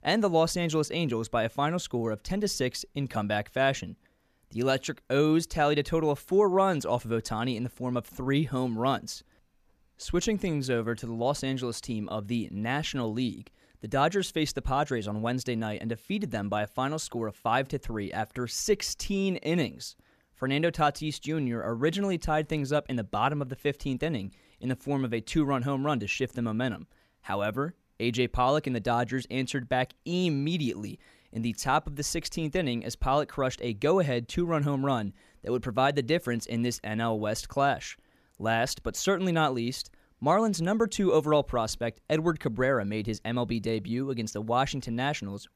and the los angeles angels by a final score of 10 to 6 in comeback fashion the electric o's tallied a total of four runs off of otani in the form of three home runs switching things over to the los angeles team of the national league the dodgers faced the padres on wednesday night and defeated them by a final score of 5 to 3 after 16 innings fernando tatis jr originally tied things up in the bottom of the 15th inning in the form of a two-run home run to shift the momentum however A.J. Pollock and the Dodgers answered back immediately in the top of the 16th inning as Pollock crushed a go-ahead two-run home run that would provide the difference in this NL West clash. Last, but certainly not least, Marlin's number two overall prospect, Edward Cabrera, made his MLB debut against the Washington Nationals